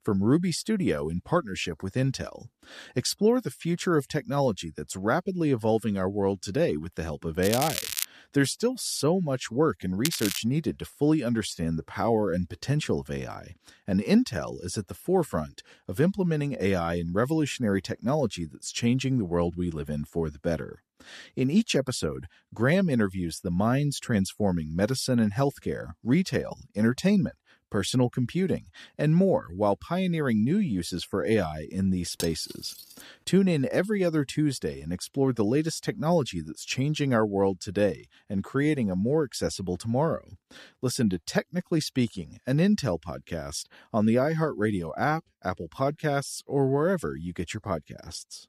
from Ruby Studio in partnership with Intel. Explore the future of technology that's rapidly evolving our world today with the help of AI. There's still so much work and research needed to fully understand the power and potential of AI, and Intel is at the forefront of implementing AI in revolutionary technology that's changing the world we live in for the better. In each episode, Graham interviews the minds transforming medicine and healthcare, retail, entertainment, personal computing, and more, while pioneering new uses for AI in these spaces. Tune in every other Tuesday and explore the latest technology that's changing our world today and creating a more accessible tomorrow. Listen to Technically Speaking, an Intel podcast on the iHeartRadio app, Apple Podcasts, or wherever you get your podcasts.